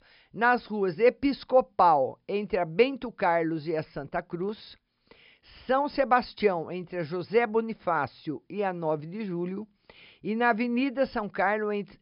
nas ruas Episcopal entre a Bento Carlos e a Santa Cruz, São Sebastião entre a José Bonifácio e a 9 de Julho e na Avenida São Carlos